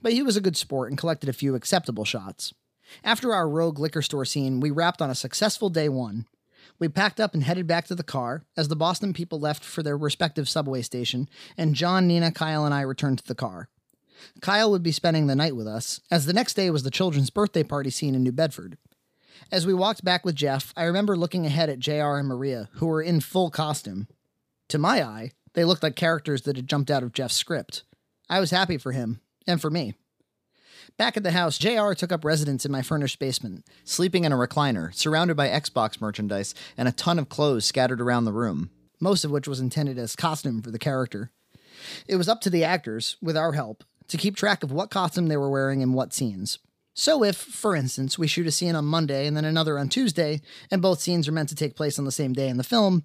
but he was a good sport and collected a few acceptable shots. After our rogue liquor store scene, we wrapped on a successful day one. We packed up and headed back to the car as the Boston people left for their respective subway station, and John, Nina, Kyle, and I returned to the car. Kyle would be spending the night with us, as the next day was the children's birthday party scene in New Bedford. As we walked back with Jeff, I remember looking ahead at JR and Maria, who were in full costume to my eye they looked like characters that had jumped out of jeff's script i was happy for him and for me back at the house jr took up residence in my furnished basement sleeping in a recliner surrounded by xbox merchandise and a ton of clothes scattered around the room most of which was intended as costume for the character it was up to the actors with our help to keep track of what costume they were wearing and what scenes so, if, for instance, we shoot a scene on Monday and then another on Tuesday, and both scenes are meant to take place on the same day in the film,